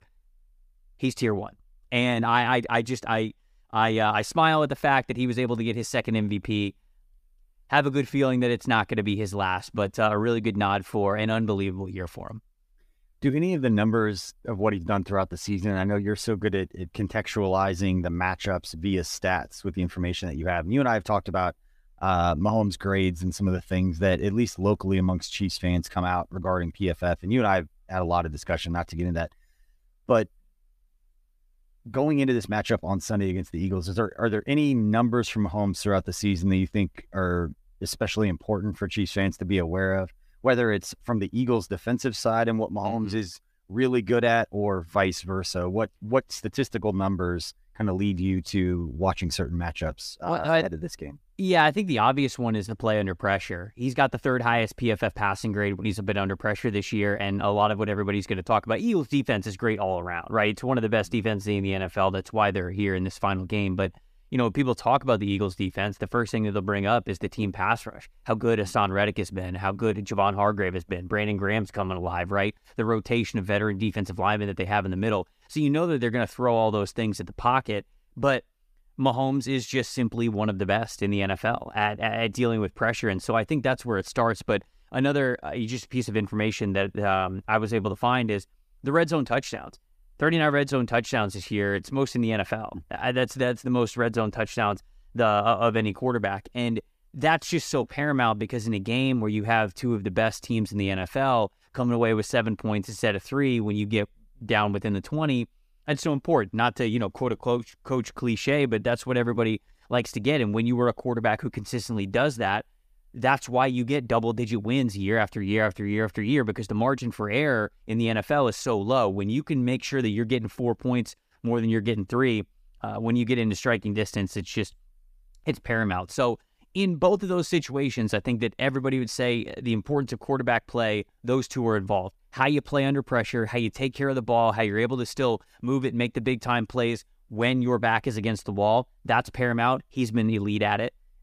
he's tier one. And I, I, I just I, I, uh, I smile at the fact that he was able to get his second MVP have a good feeling that it's not going to be his last, but a really good nod for an unbelievable year for him. Do any of the numbers of what he's done throughout the season, I know you're so good at, at contextualizing the matchups via stats with the information that you have. And you and I have talked about uh, Mahomes grades and some of the things that at least locally amongst Chiefs fans come out regarding PFF. And you and I have had a lot of discussion not to get into that, but going into this matchup on Sunday against the Eagles, is there, are there any numbers from Mahomes throughout the season that you think are Especially important for Chiefs fans to be aware of, whether it's from the Eagles' defensive side and what Mahomes mm-hmm. is really good at, or vice versa, what what statistical numbers kind of lead you to watching certain matchups uh, well, I, ahead of this game. Yeah, I think the obvious one is to play under pressure. He's got the third highest PFF passing grade when he's been under pressure this year, and a lot of what everybody's going to talk about. Eagles' defense is great all around, right? It's one of the best defenses in the NFL. That's why they're here in this final game, but. You know, when people talk about the Eagles defense. The first thing that they'll bring up is the team pass rush. How good Hassan Redick has been. How good Javon Hargrave has been. Brandon Graham's coming alive, right? The rotation of veteran defensive linemen that they have in the middle. So you know that they're going to throw all those things at the pocket. But Mahomes is just simply one of the best in the NFL at, at dealing with pressure. And so I think that's where it starts. But another uh, just piece of information that um, I was able to find is the red zone touchdowns. Thirty-nine red zone touchdowns this year—it's most in the NFL. I, that's that's the most red zone touchdowns the of any quarterback, and that's just so paramount because in a game where you have two of the best teams in the NFL coming away with seven points instead of three when you get down within the twenty, it's so important. Not to you know quote a coach cliche, but that's what everybody likes to get. And when you were a quarterback who consistently does that. That's why you get double digit wins year after year after year after year because the margin for error in the NFL is so low when you can make sure that you're getting four points more than you're getting three uh, when you get into striking distance it's just it's paramount. So in both of those situations, I think that everybody would say the importance of quarterback play, those two are involved. How you play under pressure, how you take care of the ball, how you're able to still move it, and make the big time plays when your back is against the wall, that's paramount. He's been the lead at it.